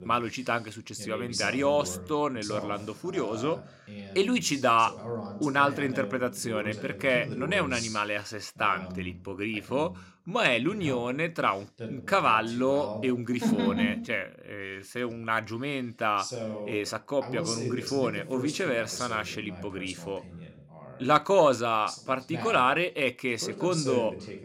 ma lo cita anche successivamente Ariosto nell'Orlando Furioso. E lui ci dà. Un'altra interpretazione, perché non è un animale a sé stante l'ippogrifo, ma è l'unione tra un, un cavallo e un grifone. Cioè, eh, se una giumenta eh, si accoppia con un grifone o viceversa, nasce l'ippogrifo. La cosa particolare è che secondo